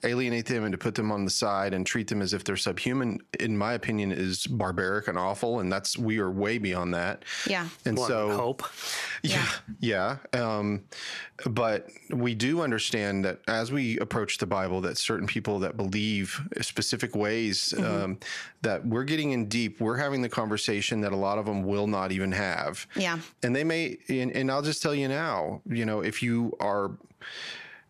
alienate them and to put them on the side and treat them as if they're subhuman, in my opinion, is barbaric and awful. And that's we are way beyond that. Yeah. And what, so I hope. Yeah. yeah. Yeah. Um, but we do understand that as we approach the Bible, that certain people that believe specific ways mm-hmm. um, that we're getting in deep, we're having the conversation that a lot of them will not even have. Yeah. And they may, and, and I'll just tell you now, you know, if you are.